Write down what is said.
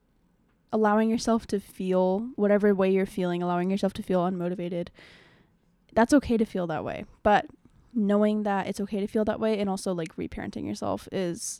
allowing yourself to feel whatever way you're feeling allowing yourself to feel unmotivated that's okay to feel that way but knowing that it's okay to feel that way and also like reparenting yourself is